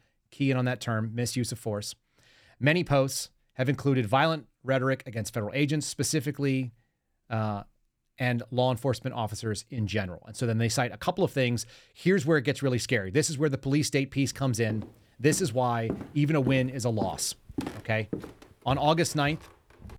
Key in on that term, misuse of force. Many posts have included violent rhetoric against federal agents, specifically, uh And law enforcement officers in general. And so then they cite a couple of things. Here's where it gets really scary. This is where the police state piece comes in. This is why even a win is a loss. Okay. On August 9th,